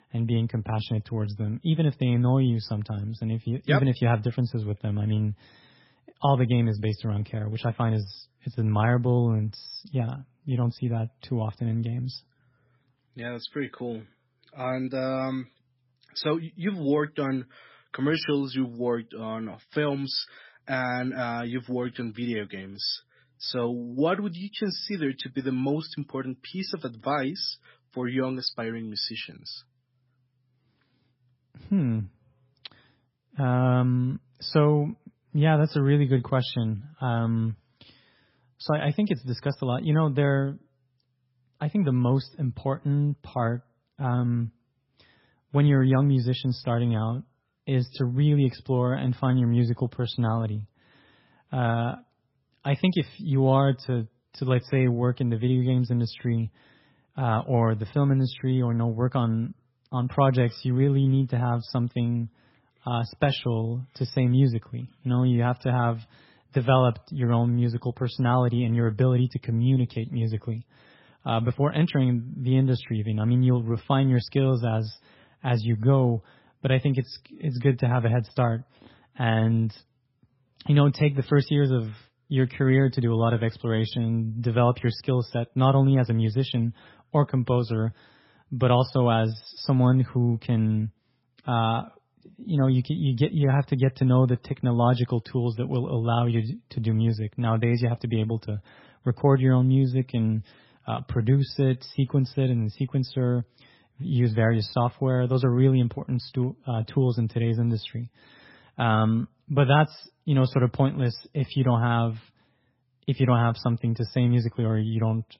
and being compassionate towards them even if they annoy you sometimes and if you yep. even if you have differences with them i mean all the game is based around care which i find is it's admirable and it's, yeah you don't see that too often in games yeah that's pretty cool and um, so you've worked on commercials you've worked on uh, films and uh, you've worked on video games so what would you consider to be the most important piece of advice for young aspiring musicians hmm um, so yeah that's a really good question um, so I, I think it's discussed a lot you know there i think the most important part um, when you're a young musician starting out is to really explore and find your musical personality uh, i think if you are to, to let's say work in the video games industry uh, or the film industry or you know, work on, on projects you really need to have something uh, special to say musically you know you have to have developed your own musical personality and your ability to communicate musically uh, before entering the industry even. i mean you'll refine your skills as as you go but I think it's it's good to have a head start, and you know take the first years of your career to do a lot of exploration, develop your skill set not only as a musician or composer, but also as someone who can, uh, you know, you can, you get you have to get to know the technological tools that will allow you to do music. Nowadays, you have to be able to record your own music and uh, produce it, sequence it in the sequencer use various software those are really important stu- uh, tools in today's industry um, but that's you know sort of pointless if you don't have if you don't have something to say musically or you don't